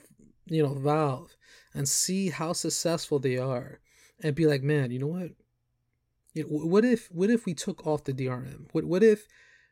you know, Valve, and see how successful they are, and be like, man, you know what? What if what if we took off the DRM? What what if